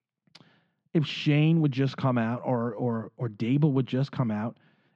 if Shane would just come out or or or Dable would just come out